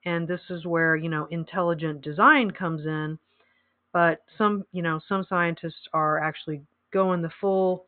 and this is where you know intelligent design comes in. but some you know some scientists are actually going the full